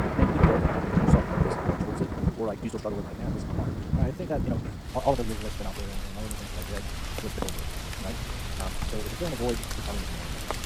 "Man, you did a well done job because you saw the purpose; it went towards it." Or like, do you still struggle with like, man, I missing my mark? I think that you know. All of those years that I spent out there, and, and all of the things that I did, was to fill a void, right? Mm-hmm. Um, so, if you're filling a void, you're probably missing the mark anyway,